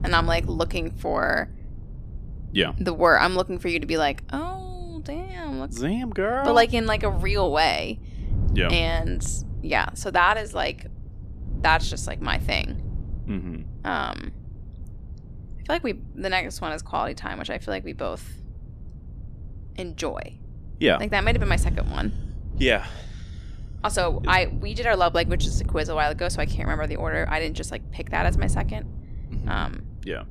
and I'm like looking for. Yeah, the word I'm looking for you to be like, oh damn, look. damn girl, but like in like a real way. Yeah, and yeah so that is like that's just like my thing mm-hmm. um i feel like we the next one is quality time which i feel like we both enjoy yeah like that might have been my second one yeah also it's, i we did our love like which is a quiz a while ago so i can't remember the order i didn't just like pick that as my second mm-hmm. um yeah